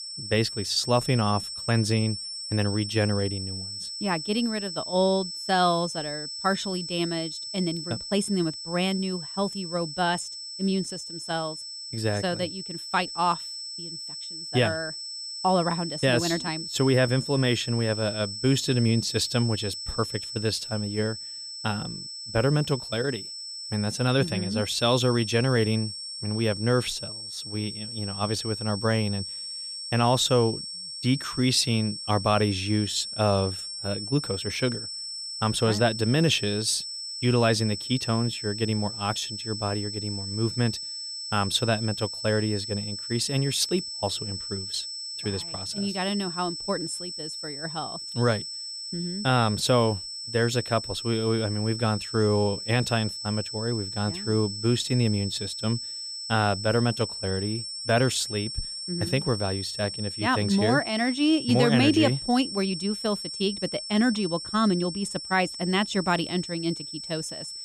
basically sloughing off, cleansing, and then regenerating new ones. Yeah, getting rid of the old cells that are partially damaged and then oh. replacing them with brand new, healthy, robust immune system cells. Exactly. So that you can fight off the infections that yeah. are all around us yeah, in the wintertime. So we have inflammation, we have a, a boosted immune system, which is perfect for this time of year, um, better mental clarity. I mean that's another mm-hmm. thing is our cells are regenerating. I mean we have nerve cells. We you know obviously within our brain and and also decreasing our body's use of uh, glucose or sugar. Um so right. as that diminishes, utilizing the ketones, you're getting more oxygen to your body, you're getting more movement. Um so that mental clarity is going to increase and your sleep also improves through right. this process. And you got to know how important sleep is for your health. Right. Mm-hmm. Um so there's a couple, so we, we, I mean, we've gone through anti-inflammatory, we've gone yeah. through boosting the immune system, uh, better mental clarity, better sleep. Mm-hmm. I think we're value stacking a few yeah, things here. Yeah, more energy. There may be a point where you do feel fatigued, but the energy will come, and you'll be surprised. And that's your body entering into ketosis.